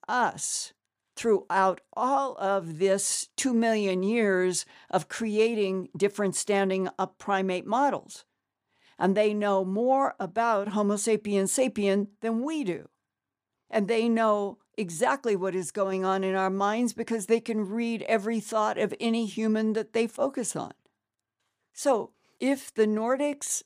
us throughout all of this two million years of creating different standing up primate models. And they know more about Homo sapiens sapiens than we do. And they know exactly what is going on in our minds because they can read every thought of any human that they focus on. So, if the Nordics